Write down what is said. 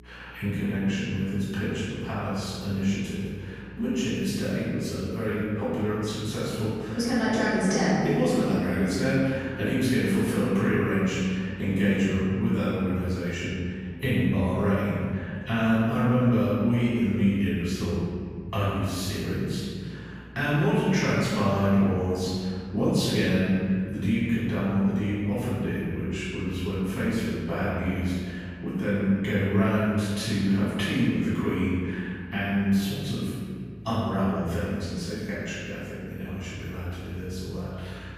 in connection with his pitch at the palace initiative, which in its day was a very popular and successful. It was kind of like Dragon's Den. It was a bit like Dragon's Den. And he was going to fulfill a prearranged engagement with that organization in Bahrain. And I remember we in the media just thought, are you serious? And what had transpired was once again, the Duke had done what the Duke often did, which was when faced with bad news, would then go round to have tea with the Queen and sort of unravel things and say, look, actually, I think, you know, I should be allowed to do this or that.